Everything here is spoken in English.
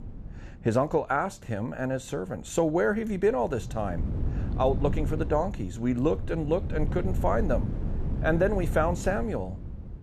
his uncle asked him and his servants so where have you been all this time out looking for the donkeys we looked and looked and couldn't find them and then we found samuel